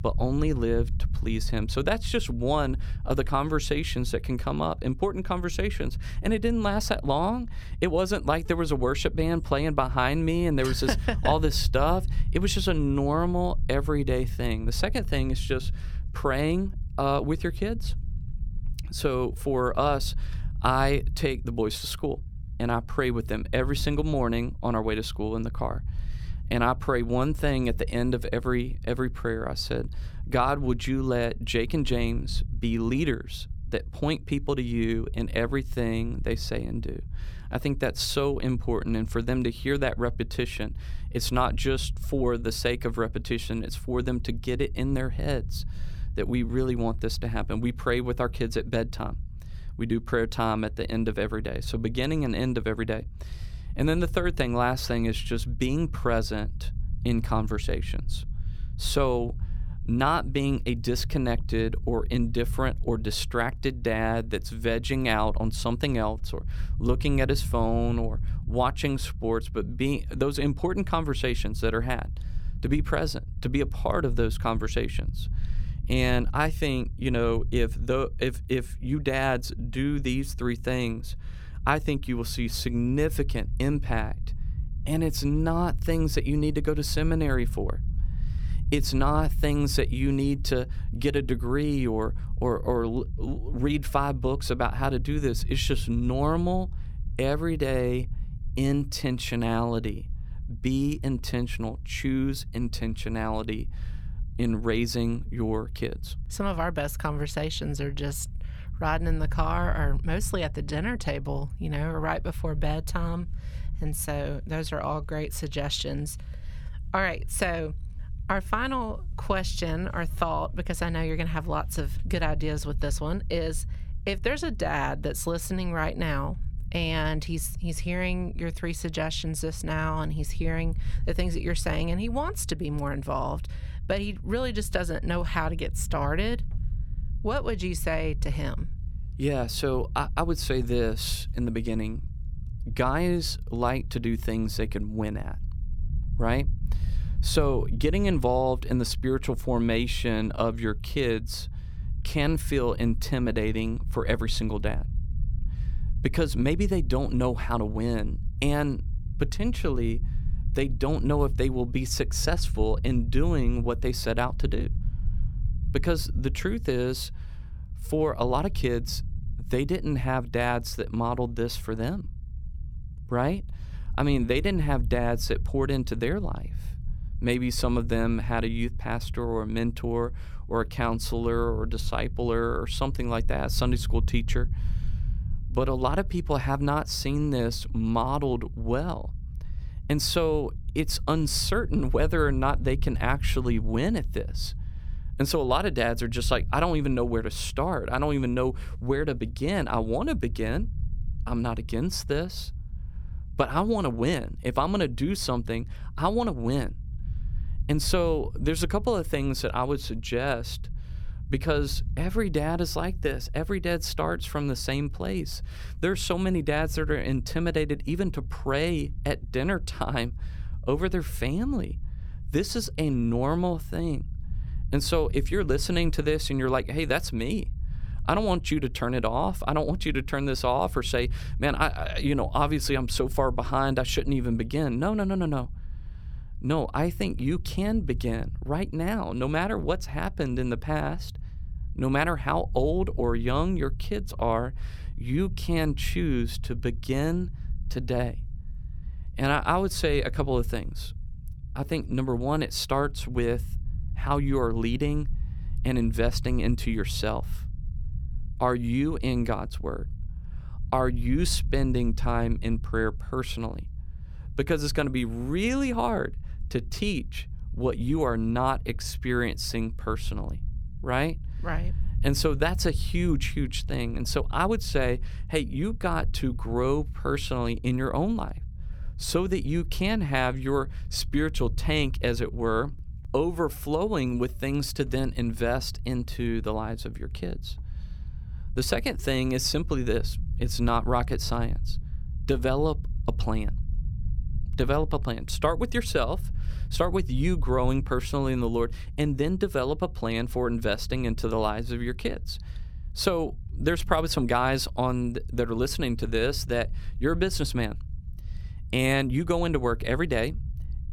but only live to please him. So that's just one of the conversations that can come up, important conversations. And it didn't last that long. It wasn't like there was a worship band playing behind me and there was just all this stuff. It was just a normal, everyday thing. The second thing is just praying uh, with your kids. So for us, I take the boys to school and I pray with them every single morning on our way to school in the car and i pray one thing at the end of every every prayer i said god would you let jake and james be leaders that point people to you in everything they say and do i think that's so important and for them to hear that repetition it's not just for the sake of repetition it's for them to get it in their heads that we really want this to happen we pray with our kids at bedtime we do prayer time at the end of every day so beginning and end of every day and then the third thing, last thing, is just being present in conversations. So, not being a disconnected or indifferent or distracted dad that's vegging out on something else or looking at his phone or watching sports, but being those important conversations that are had. To be present, to be a part of those conversations, and I think you know if the if if you dads do these three things. I think you will see significant impact and it's not things that you need to go to seminary for. It's not things that you need to get a degree or or or l- read 5 books about how to do this. It's just normal everyday intentionality. Be intentional, choose intentionality in raising your kids. Some of our best conversations are just Riding in the car, or mostly at the dinner table, you know, or right before bedtime, and so those are all great suggestions. All right, so our final question or thought, because I know you're going to have lots of good ideas with this one, is if there's a dad that's listening right now and he's he's hearing your three suggestions just now and he's hearing the things that you're saying and he wants to be more involved, but he really just doesn't know how to get started. What would you say to him? Yeah, so I, I would say this in the beginning guys like to do things they can win at, right? So getting involved in the spiritual formation of your kids can feel intimidating for every single dad because maybe they don't know how to win and potentially they don't know if they will be successful in doing what they set out to do. Because the truth is, for a lot of kids, they didn't have dads that modeled this for them, right? I mean, they didn't have dads that poured into their life. Maybe some of them had a youth pastor or a mentor or a counselor or a disciple or something like that, Sunday school teacher. But a lot of people have not seen this modeled well. And so it's uncertain whether or not they can actually win at this. And so a lot of dads are just like, "I don't even know where to start. I don't even know where to begin. I want to begin. I'm not against this. But I want to win. If I'm going to do something, I want to win." And so there's a couple of things that I would suggest, because every dad is like this. Every dad starts from the same place. There are so many dads that are intimidated even to pray at dinner time over their family. This is a normal thing and so if you're listening to this and you're like hey that's me i don't want you to turn it off i don't want you to turn this off or say man I, I you know obviously i'm so far behind i shouldn't even begin no no no no no no i think you can begin right now no matter what's happened in the past no matter how old or young your kids are you can choose to begin today and i, I would say a couple of things i think number one it starts with how you are leading and investing into yourself are you in god's word are you spending time in prayer personally because it's going to be really hard to teach what you are not experiencing personally right right and so that's a huge huge thing and so i would say hey you've got to grow personally in your own life so that you can have your spiritual tank as it were overflowing with things to then invest into the lives of your kids. The second thing is simply this, it's not rocket science. Develop a plan. Develop a plan. Start with yourself, start with you growing personally in the Lord and then develop a plan for investing into the lives of your kids. So, there's probably some guys on that are listening to this that you're a businessman and you go into work every day